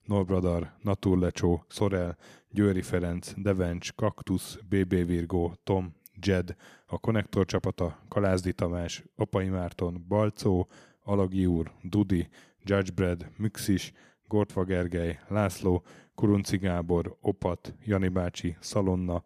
Norbradar, Naturlecsó, Szorel, Győri Ferenc, Devencs, Kaktusz, BB Virgó, Tom, Jed, a Konnektor csapata, Kalázdi Tamás, Apai Márton, Balcó, Alagi Úr, Dudi, Judgebred, Müxis, Gortva Gergely, László, Kurunci Gábor, Opat, Jani Bácsi, Szalonna,